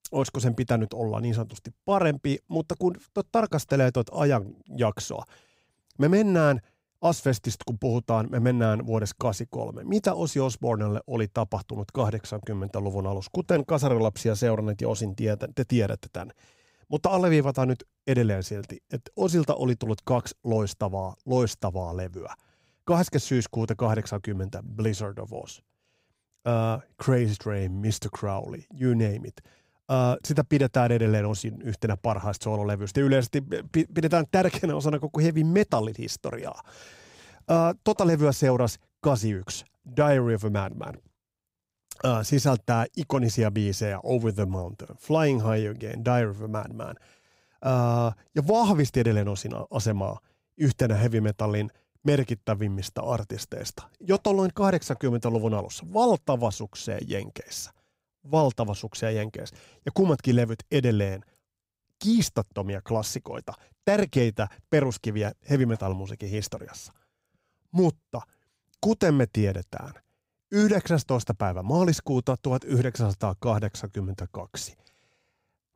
olisiko sen pitänyt olla niin sanotusti parempi, mutta kun tarkastelee tuota ajanjaksoa, me mennään, Asfestista kun puhutaan, me mennään vuodessa 1983. Mitä osi Osbornelle oli tapahtunut 80-luvun alussa? Kuten kasarilapsia seuranneet ja osin tietä, te tiedätte tämän. Mutta alleviivataan nyt edelleen silti, että osilta oli tullut kaksi loistavaa, loistavaa levyä. 8. syyskuuta 1980, Blizzard of Oz. Crazy uh, Dream, Mr. Crowley, you name it sitä pidetään edelleen osin yhtenä parhaista sololevyistä Yleisesti pidetään tärkeänä osana koko heavy metallin historiaa. Tota levyä seurasi 81, Diary of a Madman. Sisältää ikonisia biisejä Over the Mountain, Flying High Again, Diary of a Madman. Ja vahvisti edelleen osin asemaa yhtenä heavy metallin merkittävimmistä artisteista. Jo tuolloin 80-luvun alussa valtavasukseen jenkeissä valtava suksia jenkeissä. Ja kummatkin levyt edelleen kiistattomia klassikoita, tärkeitä peruskiviä heavy metal musiikin historiassa. Mutta kuten me tiedetään, 19. Päivä maaliskuuta 1982